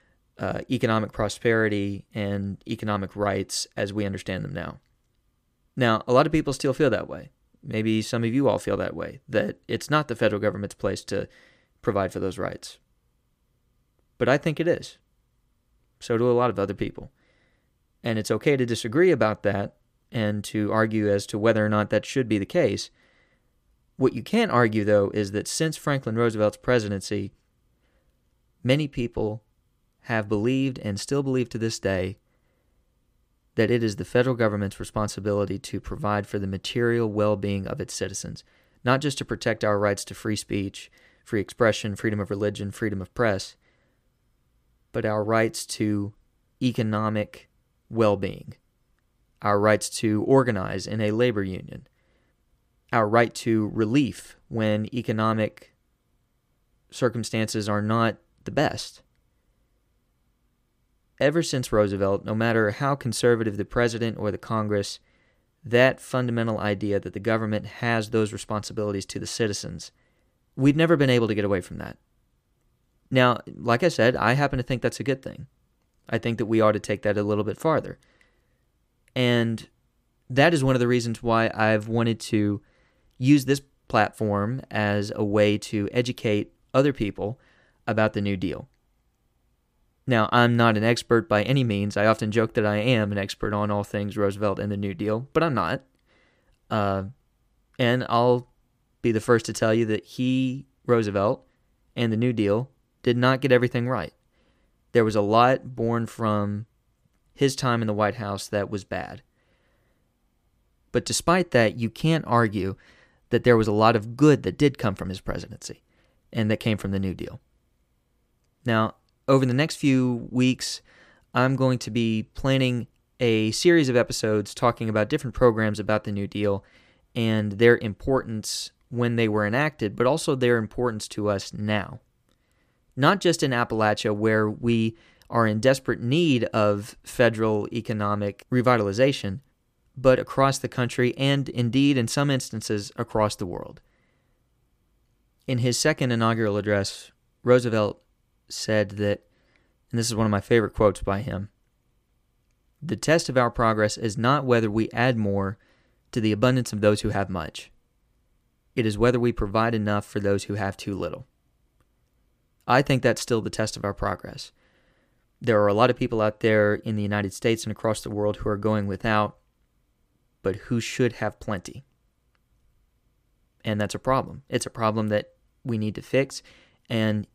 uh, economic prosperity, and economic rights as we understand them now. Now, a lot of people still feel that way. Maybe some of you all feel that way, that it's not the federal government's place to provide for those rights. But I think it is. So do a lot of other people. And it's okay to disagree about that and to argue as to whether or not that should be the case. What you can't argue, though, is that since Franklin Roosevelt's presidency, many people have believed and still believe to this day that it is the federal government's responsibility to provide for the material well being of its citizens, not just to protect our rights to free speech, free expression, freedom of religion, freedom of press, but our rights to economic well being, our rights to organize in a labor union. Our right to relief when economic circumstances are not the best. Ever since Roosevelt, no matter how conservative the president or the Congress, that fundamental idea that the government has those responsibilities to the citizens, we've never been able to get away from that. Now, like I said, I happen to think that's a good thing. I think that we ought to take that a little bit farther. And that is one of the reasons why I've wanted to. Use this platform as a way to educate other people about the New Deal. Now, I'm not an expert by any means. I often joke that I am an expert on all things Roosevelt and the New Deal, but I'm not. Uh, and I'll be the first to tell you that he, Roosevelt, and the New Deal did not get everything right. There was a lot born from his time in the White House that was bad. But despite that, you can't argue. That there was a lot of good that did come from his presidency and that came from the New Deal. Now, over the next few weeks, I'm going to be planning a series of episodes talking about different programs about the New Deal and their importance when they were enacted, but also their importance to us now. Not just in Appalachia, where we are in desperate need of federal economic revitalization. But across the country, and indeed in some instances, across the world. In his second inaugural address, Roosevelt said that, and this is one of my favorite quotes by him the test of our progress is not whether we add more to the abundance of those who have much, it is whether we provide enough for those who have too little. I think that's still the test of our progress. There are a lot of people out there in the United States and across the world who are going without. But who should have plenty? And that's a problem. It's a problem that we need to fix, and